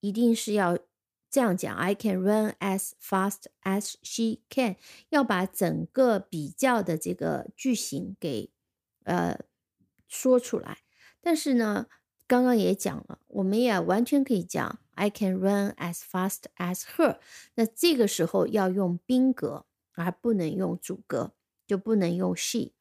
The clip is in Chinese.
一定是要这样讲，I can run as fast as she can，要把整个比较的这个句型给呃说出来。但是呢，刚刚也讲了，我们也完全可以讲 I can run as fast as her。那这个时候要用宾格，而不能用主格，就不能用 she，